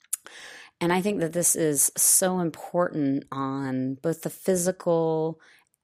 and i think that this is so important on both the physical,